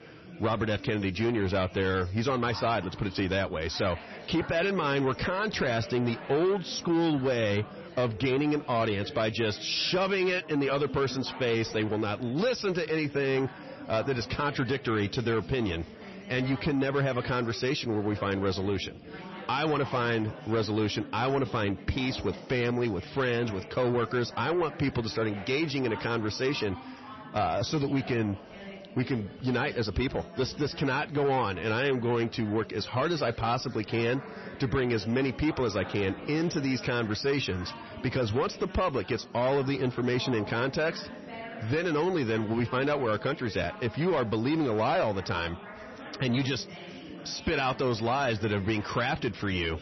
Robert F. Kennedy Jr. is out there. He's on my side. Let's put it to you that way. So keep that in mind. We're contrasting the old school way of gaining an audience by just shoving it in the other person's face. They will not listen to anything uh, that is contradictory to their opinion. And you can never have a conversation where we find resolution. I want to find resolution. I want to find peace with family, with friends, with coworkers. I want people to start engaging in a conversation uh, so that we can. We can unite as a people. This this cannot go on, and I am going to work as hard as I possibly can to bring as many people as I can into these conversations. Because once the public gets all of the information in context, then and only then will we find out where our country's at. If you are believing a lie all the time, and you just spit out those lies that are being crafted for you,